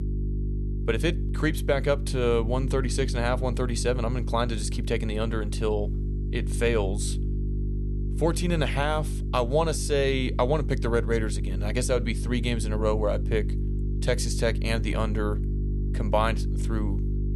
But if it creeps back up to 136.5, 137, I'm inclined to just keep taking the under until it fails. 14.5, I want to say, I want to pick the Red Raiders again. I guess that would be three games in a row where I pick Texas Tech and the under combined through